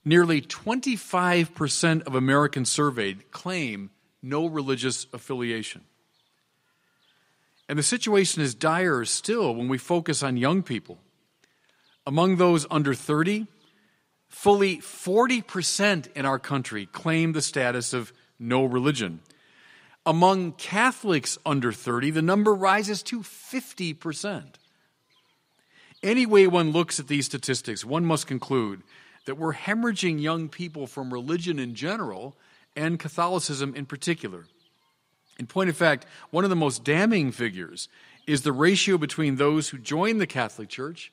nearly 25% of Americans surveyed claim no religious affiliation. And the situation is dire still when we focus on young people. Among those under 30, fully 40% in our country claim the status of no religion. Among Catholics under 30, the number rises to 50%. Any way one looks at these statistics, one must conclude that we're hemorrhaging young people from religion in general and Catholicism in particular. In point of fact, one of the most damning figures is the ratio between those who join the Catholic Church